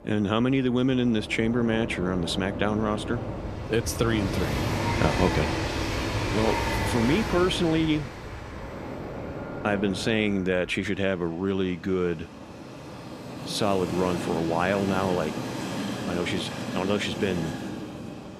And how many of the women in this chamber match are on the SmackDown roster? It's three and three. Oh, okay. Well, for me personally, I've been saying that she should have a really good. Solid run for a while now. Like I know she's, I don't know if she's been